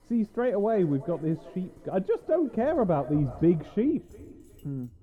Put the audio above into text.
See straight away, we've got this sheep. I just don't care about these big sheep.